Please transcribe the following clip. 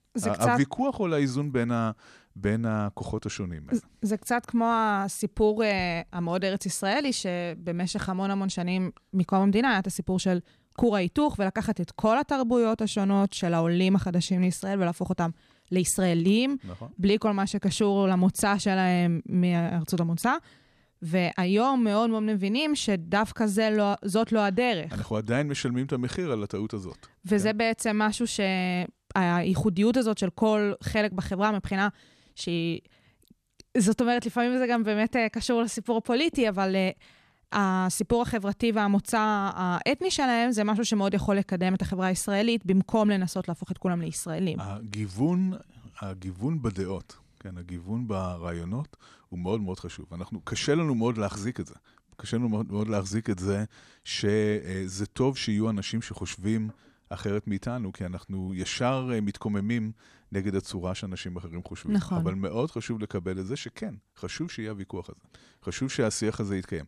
זה ה... קצת... הוויכוח על האיזון בין, ה... בין הכוחות השונים האלה. זה... זה קצת כמו הסיפור uh, המאוד ארץ ישראלי, שבמשך המון המון שנים מקום המדינה היה את הסיפור של כור ההיתוך, ולקחת את כל התרבויות השונות של העולים החדשים לישראל ולהפוך אותם. לישראלים, נכון. בלי כל מה שקשור למוצא שלהם מארצות המוצא. והיום מאוד מאוד מבינים שדווקא לא, זאת לא הדרך. אנחנו עדיין משלמים את המחיר על הטעות הזאת. וזה כן. בעצם משהו שהייחודיות הזאת של כל חלק בחברה מבחינה שהיא... זאת אומרת, לפעמים זה גם באמת קשור לסיפור הפוליטי, אבל... הסיפור החברתי והמוצא האתני שלהם זה משהו שמאוד יכול לקדם את החברה הישראלית במקום לנסות להפוך את כולם לישראלים. הגיוון, הגיוון בדעות, כן, הגיוון ברעיונות הוא מאוד מאוד חשוב. אנחנו, קשה לנו מאוד להחזיק את זה. קשה לנו מאוד, מאוד להחזיק את זה שזה טוב שיהיו אנשים שחושבים... אחרת מאיתנו, כי אנחנו ישר מתקוממים נגד הצורה שאנשים אחרים חושבים. נכון. אבל מאוד חשוב לקבל את זה שכן, חשוב שיהיה הוויכוח הזה. חשוב שהשיח הזה יתקיים.